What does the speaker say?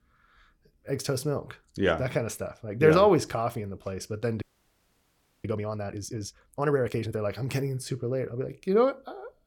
eggs, toast, milk, yeah, that kind of stuff. Like there's yeah. always coffee in the place, but then to go beyond that is is on a rare occasion if they're like I'm getting in super late, I'll be like, you know